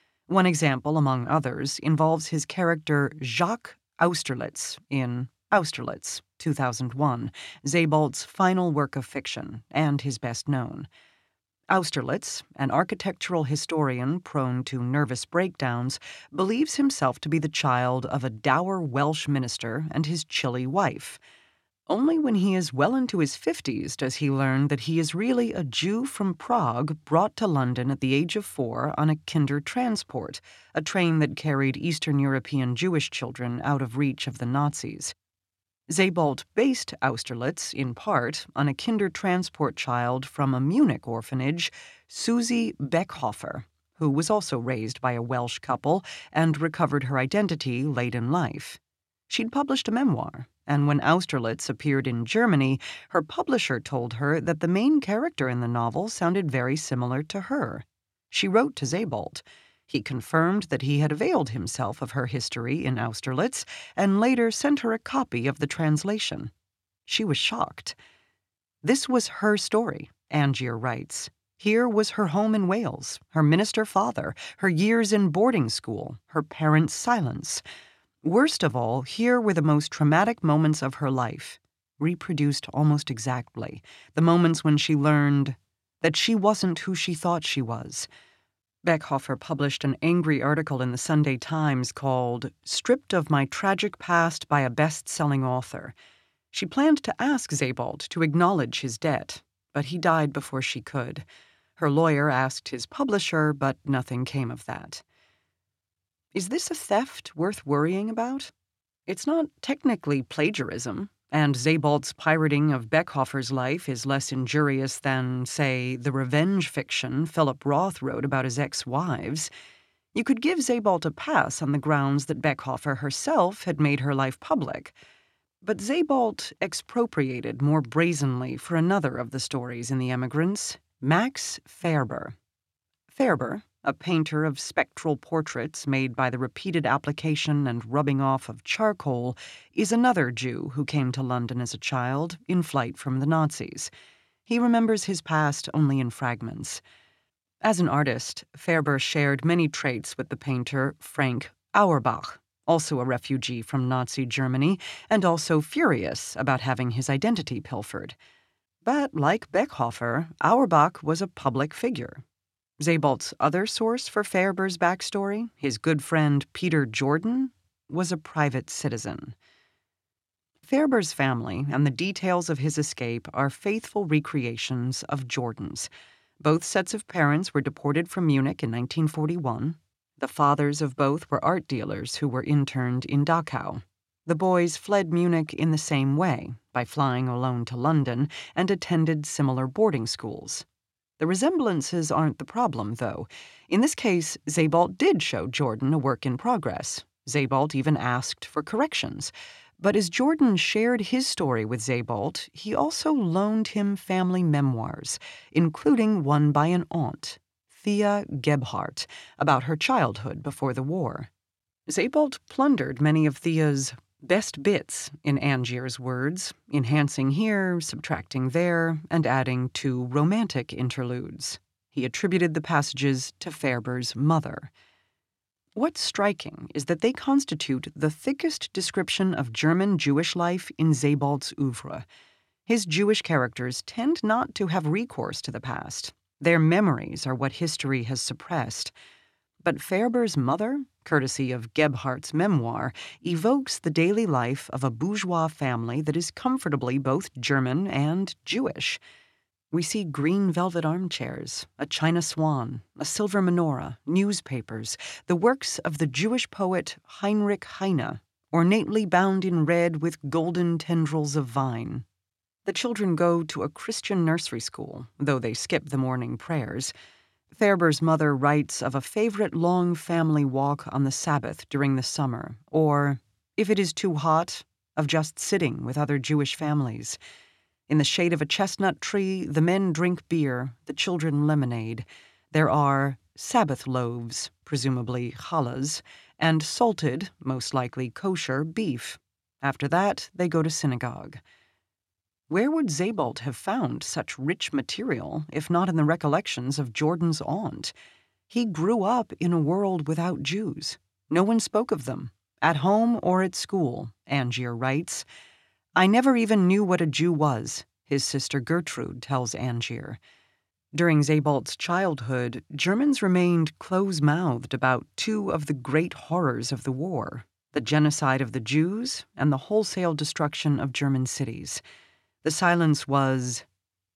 One example, among others, involves his character Jacques Austerlitz in Austerlitz, 2001, Zebalt's final work of fiction and his best known austerlitz an architectural historian prone to nervous breakdowns believes himself to be the child of a dour welsh minister and his chilly wife only when he is well into his fifties does he learn that he is really a jew from prague brought to london at the age of four on a kinder transport a train that carried eastern european jewish children out of reach of the nazis Zeybald based Austerlitz, in part on a kinder transport child from a Munich orphanage, Susie Beckhofer, who was also raised by a Welsh couple and recovered her identity late in life. She'd published a memoir, and when Austerlitz appeared in Germany, her publisher told her that the main character in the novel sounded very similar to her. She wrote to Zabold, he confirmed that he had availed himself of her history in Austerlitz, and later sent her a copy of the translation. She was shocked. This was her story, Angier writes. Here was her home in Wales, her minister father, her years in boarding school, her parents' silence. Worst of all, here were the most traumatic moments of her life, reproduced almost exactly, the moments when she learned that she wasn't who she thought she was. Beckhofer published an angry article in the Sunday Times called, Stripped of My Tragic Past by a Best Selling Author. She planned to ask Zabald to acknowledge his debt, but he died before she could. Her lawyer asked his publisher, but nothing came of that. Is this a theft worth worrying about? It's not technically plagiarism and zabelt's pirating of beckhofer's life is less injurious than say the revenge fiction philip roth wrote about his ex-wives you could give Zabalt a pass on the grounds that beckhofer herself had made her life public but zabelt expropriated more brazenly for another of the stories in the emigrants max fairber fairber a painter of spectral portraits made by the repeated application and rubbing off of charcoal is another jew who came to london as a child in flight from the nazis he remembers his past only in fragments. as an artist ferber shared many traits with the painter frank auerbach also a refugee from nazi germany and also furious about having his identity pilfered but like beckhofer auerbach was a public figure. Zabolt’s other source for Fairbairn's backstory, his good friend Peter Jordan, was a private citizen. Fairbairn's family and the details of his escape are faithful recreations of Jordan's. Both sets of parents were deported from Munich in 1941. The fathers of both were art dealers who were interned in Dachau. The boys fled Munich in the same way by flying alone to London and attended similar boarding schools the resemblances aren't the problem though in this case zebalt did show jordan a work in progress zebalt even asked for corrections but as jordan shared his story with zebalt he also loaned him family memoirs including one by an aunt thea gebhardt about her childhood before the war zebalt plundered many of thea's Best bits in Angier's words, enhancing here, subtracting there, and adding to romantic interludes. He attributed the passages to Ferber's mother. What's striking is that they constitute the thickest description of German Jewish life in Seybald's oeuvre. His Jewish characters tend not to have recourse to the past, their memories are what history has suppressed. But Ferber's mother? Courtesy of Gebhardt's memoir, evokes the daily life of a bourgeois family that is comfortably both German and Jewish. We see green velvet armchairs, a china swan, a silver menorah, newspapers, the works of the Jewish poet Heinrich Heine, ornately bound in red with golden tendrils of vine. The children go to a Christian nursery school, though they skip the morning prayers. Therber's mother writes of a favorite long family walk on the Sabbath during the summer, or, if it is too hot, of just sitting with other Jewish families. In the shade of a chestnut tree the men drink beer, the children lemonade; there are Sabbath loaves (presumably challahs) and salted (most likely kosher) beef; after that they go to synagogue. Where would Zabolt have found such rich material if not in the recollections of Jordan's aunt? He grew up in a world without Jews. No one spoke of them, at home or at school, Angier writes. I never even knew what a Jew was, his sister Gertrude tells Angier. During Zabolt's childhood, Germans remained close-mouthed about two of the great horrors of the war, the genocide of the Jews and the wholesale destruction of German cities. The silence was